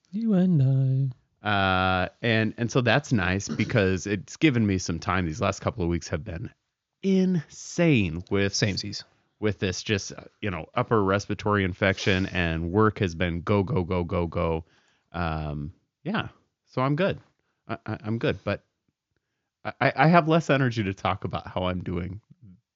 you and I. Uh, and and so that's nice because it's given me some time. These last couple of weeks have been insane with Samesies. with this just you know upper respiratory infection, and work has been go go go go go. Um, yeah, so I'm good. I, I, I'm good, but I I have less energy to talk about how I'm doing.